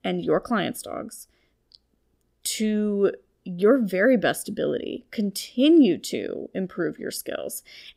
and your clients' dogs. To your very best ability, continue to improve your skills,